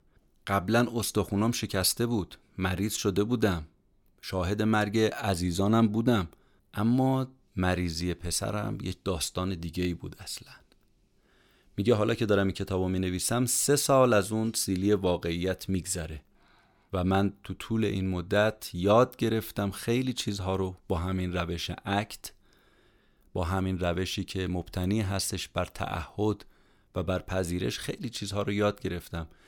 قبلا استخونام شکسته بود مریض شده بودم شاهد مرگ عزیزانم بودم اما مریضی پسرم یک داستان دیگه ای بود اصلا میگه حالا که دارم این کتاب رو می سه سال از اون سیلی واقعیت میگذره و من تو طول این مدت یاد گرفتم خیلی چیزها رو با همین روش اکت با همین روشی که مبتنی هستش بر تعهد و بر پذیرش خیلی چیزها رو یاد گرفتم